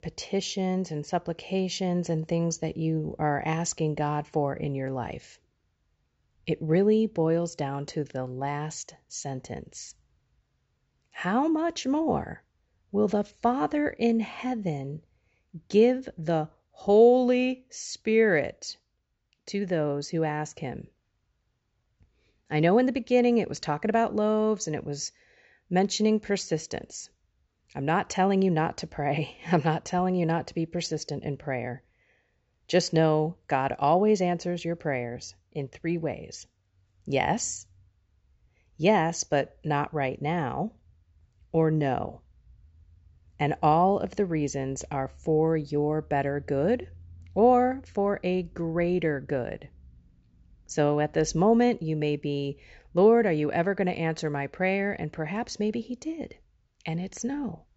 petitions and supplications and things that you are asking God for in your life. It really boils down to the last sentence How much more will the Father in heaven give the Holy Spirit to those who ask him? I know in the beginning it was talking about loaves and it was. Mentioning persistence. I'm not telling you not to pray. I'm not telling you not to be persistent in prayer. Just know God always answers your prayers in three ways yes, yes, but not right now, or no. And all of the reasons are for your better good or for a greater good. So at this moment, you may be. Lord, are you ever going to answer my prayer? And perhaps maybe He did, and it's no.